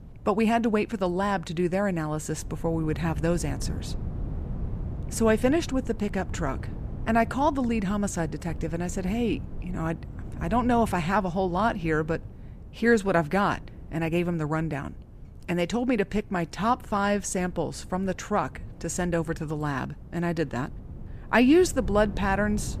But we had to wait for the lab to do their analysis before we would have those answers. So I finished with the pickup truck, and I called the lead homicide detective and I said, Hey, you know, I, I don't know if I have a whole lot here, but here's what I've got. And I gave him the rundown. And they told me to pick my top five samples from the truck to send over to the lab, and I did that. I used the blood patterns,